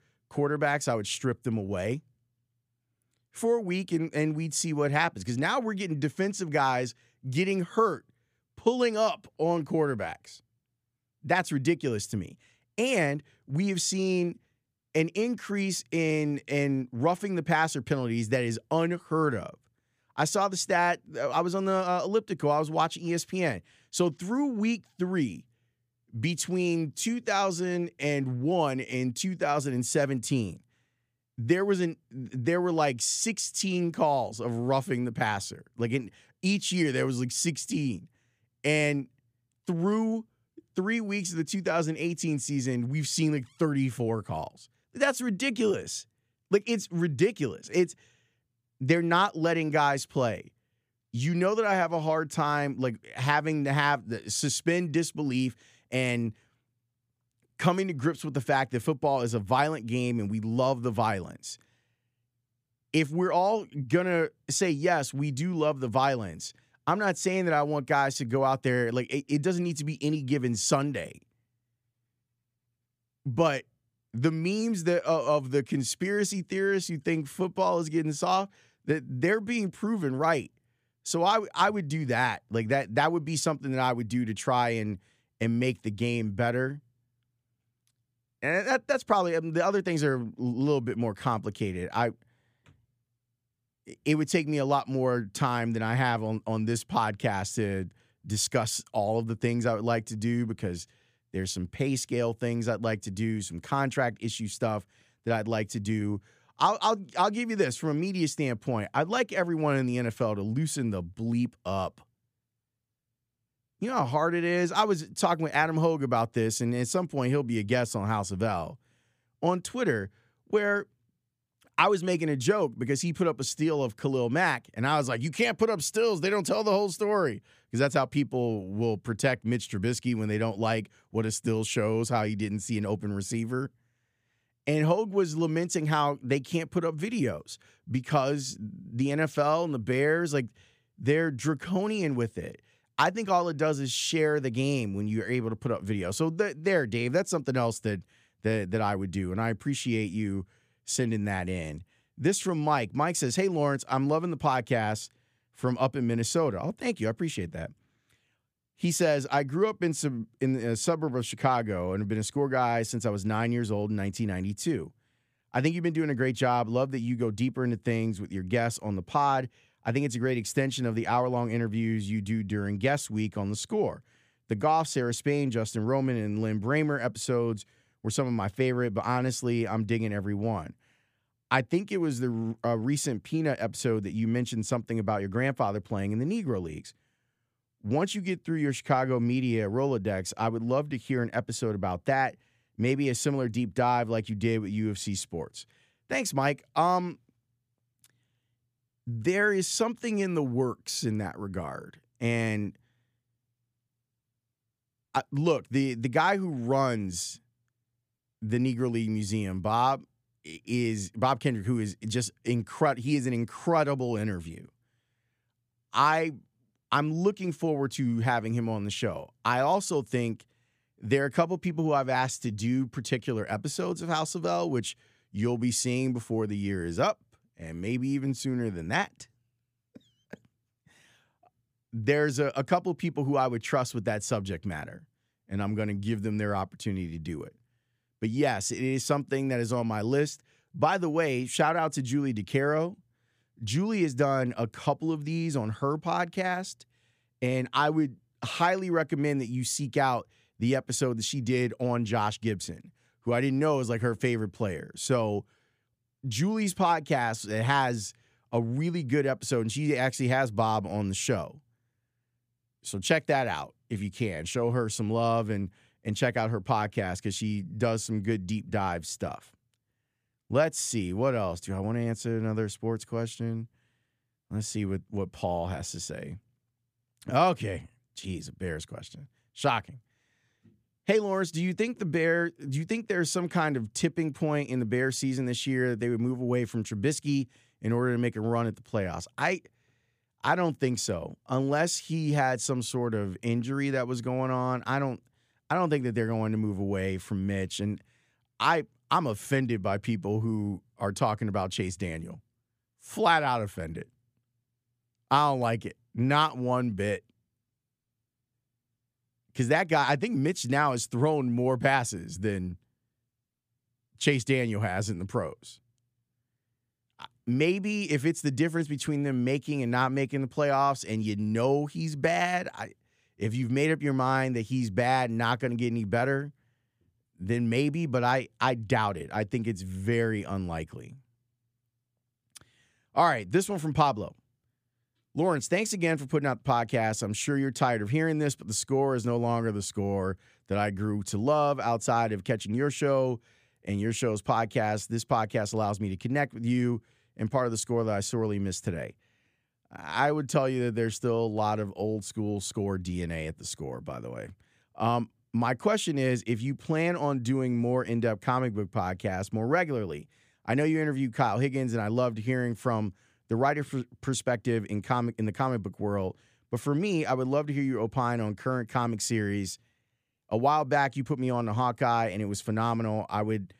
quarterbacks, I would strip them away for a week and, and we'd see what happens because now we're getting defensive guys getting hurt, pulling up on quarterbacks. That's ridiculous to me. And we have seen an increase in in roughing the passer penalties that is unheard of. I saw the stat, I was on the uh, elliptical, I was watching ESPN. So through week 3, between 2001 and 2017, there was an there were like 16 calls of roughing the passer. Like in each year there was like 16. And through 3 weeks of the 2018 season, we've seen like 34 calls. That's ridiculous. Like it's ridiculous. It's they're not letting guys play. You know that I have a hard time like having to have the suspend disbelief and coming to grips with the fact that football is a violent game and we love the violence. If we're all going to say yes, we do love the violence. I'm not saying that I want guys to go out there like it, it doesn't need to be any given Sunday. But the memes that uh, of the conspiracy theorists who think football is getting soft that they're being proven right so i w- i would do that like that that would be something that i would do to try and and make the game better and that, that's probably I mean, the other things are a little bit more complicated i it would take me a lot more time than i have on on this podcast to discuss all of the things i would like to do because there's some pay scale things I'd like to do, some contract issue stuff that I'd like to do. I'll, I'll, I'll give you this from a media standpoint, I'd like everyone in the NFL to loosen the bleep up. You know how hard it is? I was talking with Adam Hogue about this, and at some point, he'll be a guest on House of L on Twitter, where. I was making a joke because he put up a steal of Khalil Mack, and I was like, "You can't put up stills; they don't tell the whole story." Because that's how people will protect Mitch Trubisky when they don't like what a still shows—how he didn't see an open receiver. And Hogue was lamenting how they can't put up videos because the NFL and the Bears like they're draconian with it. I think all it does is share the game when you're able to put up video. So th- there, Dave, that's something else that that that I would do, and I appreciate you. Sending that in. This from Mike. Mike says, "Hey Lawrence, I'm loving the podcast from up in Minnesota. Oh, thank you. I appreciate that." He says, "I grew up in some in the suburb of Chicago and have been a score guy since I was nine years old in 1992. I think you've been doing a great job. Love that you go deeper into things with your guests on the pod. I think it's a great extension of the hour long interviews you do during guest week on the Score. The Golf, Sarah Spain, Justin Roman, and Lynn Bramer episodes." were some of my favorite, but honestly, I'm digging every one. I think it was the uh, recent peanut episode that you mentioned something about your grandfather playing in the Negro Leagues. Once you get through your Chicago media Rolodex, I would love to hear an episode about that, maybe a similar deep dive like you did with UFC sports. Thanks, Mike. Um, There is something in the works in that regard. And I, look, the, the guy who runs the negro league museum bob is bob kendrick who is just incredible he is an incredible interview I, i'm i looking forward to having him on the show i also think there are a couple of people who i've asked to do particular episodes of house of el which you'll be seeing before the year is up and maybe even sooner than that there's a, a couple of people who i would trust with that subject matter and i'm going to give them their opportunity to do it Yes, it is something that is on my list. By the way, shout out to Julie DeCaro. Julie has done a couple of these on her podcast, and I would highly recommend that you seek out the episode that she did on Josh Gibson, who I didn't know is like her favorite player. So, Julie's podcast it has a really good episode, and she actually has Bob on the show. So check that out if you can. Show her some love and. And check out her podcast because she does some good deep dive stuff. Let's see. What else? Do I want to answer another sports question? Let's see what, what Paul has to say. Okay. Geez, a Bears question. Shocking. Hey Lawrence, do you think the Bear, do you think there's some kind of tipping point in the Bear season this year that they would move away from Trubisky in order to make a run at the playoffs? I I don't think so. Unless he had some sort of injury that was going on. I don't. I don't think that they're going to move away from Mitch and I I'm offended by people who are talking about Chase Daniel. Flat out offended. I don't like it not one bit. Cuz that guy, I think Mitch now has thrown more passes than Chase Daniel has in the pros. Maybe if it's the difference between them making and not making the playoffs and you know he's bad, I if you've made up your mind that he's bad, and not going to get any better, then maybe, but I, I doubt it. I think it's very unlikely. All right. This one from Pablo Lawrence, thanks again for putting out the podcast. I'm sure you're tired of hearing this, but the score is no longer the score that I grew to love outside of catching your show and your show's podcast. This podcast allows me to connect with you and part of the score that I sorely missed today. I would tell you that there's still a lot of old school score DNA at the score, by the way. Um, my question is if you plan on doing more in depth comic book podcasts more regularly, I know you interviewed Kyle Higgins, and I loved hearing from the writer's perspective in, comic, in the comic book world. But for me, I would love to hear your opine on current comic series. A while back, you put me on the Hawkeye, and it was phenomenal. I would